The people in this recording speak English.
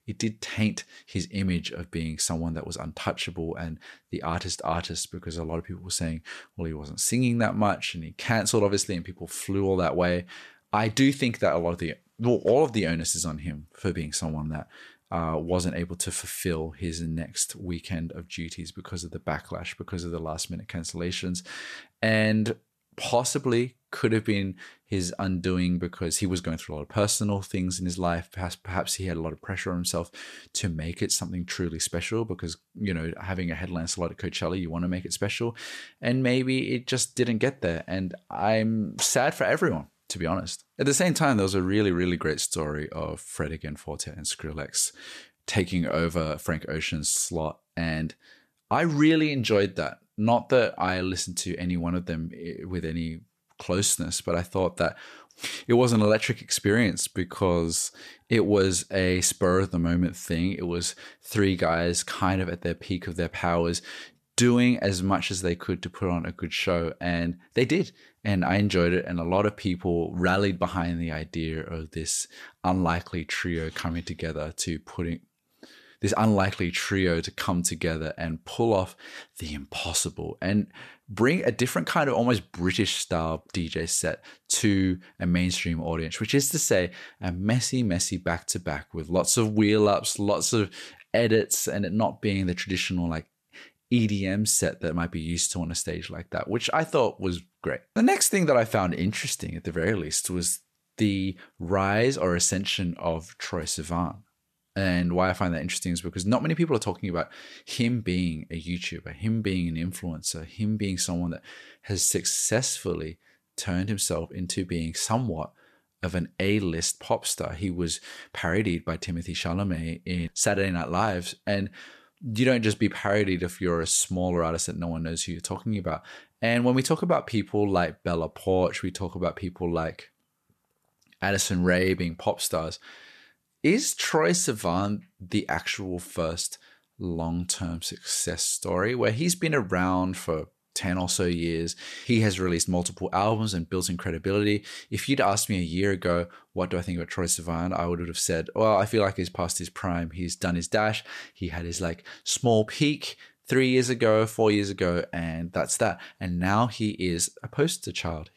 it did taint his image of being someone that was untouchable and the artist artist because a lot of people were saying well he wasn't singing that much and he cancelled obviously and people flew all that way i do think that a lot of the well, all of the onus is on him for being someone that uh, wasn't able to fulfil his next weekend of duties because of the backlash because of the last minute cancellations and Possibly could have been his undoing because he was going through a lot of personal things in his life. Perhaps, perhaps he had a lot of pressure on himself to make it something truly special because you know, having a headline slot at Coachella, you want to make it special. And maybe it just didn't get there. And I'm sad for everyone, to be honest. At the same time, there was a really, really great story of Fred Again Forte and Skrillex taking over Frank Ocean's slot, and I really enjoyed that. Not that I listened to any one of them with any closeness, but I thought that it was an electric experience because it was a spur of the moment thing. It was three guys kind of at their peak of their powers, doing as much as they could to put on a good show. And they did. And I enjoyed it. And a lot of people rallied behind the idea of this unlikely trio coming together to put it. In- this unlikely trio to come together and pull off the impossible and bring a different kind of almost British style DJ set to a mainstream audience, which is to say a messy, messy back to back with lots of wheel ups, lots of edits, and it not being the traditional like EDM set that might be used to on a stage like that, which I thought was great. The next thing that I found interesting at the very least was the rise or ascension of Troy Sivan. And why I find that interesting is because not many people are talking about him being a YouTuber, him being an influencer, him being someone that has successfully turned himself into being somewhat of an A list pop star. He was parodied by Timothy Chalamet in Saturday Night Live. And you don't just be parodied if you're a smaller artist that no one knows who you're talking about. And when we talk about people like Bella Porch, we talk about people like Addison Rae being pop stars is troy Sivan the actual first long-term success story where he's been around for 10 or so years he has released multiple albums and built in credibility if you'd asked me a year ago what do i think about troy Sivan? i would have said well i feel like he's past his prime he's done his dash he had his like small peak three years ago four years ago and that's that and now he is a poster child